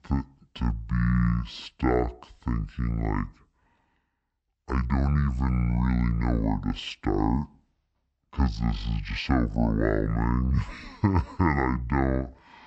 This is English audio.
th- to be stuck thinking, like, I don't even really know where to start because this is just overwhelming. and I don't,